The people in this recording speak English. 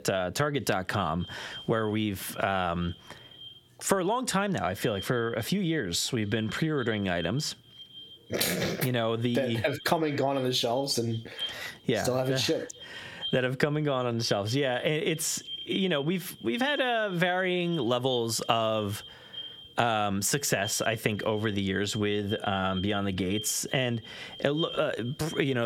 uh, target.com where we've um, for a long time now i feel like for a few years we've been pre-ordering items you know the that have come and gone on the shelves and yeah still have a shit that have come and gone on the shelves yeah it's you know we've we've had uh, varying levels of um success i think over the years with um, beyond the gates and a, uh, you know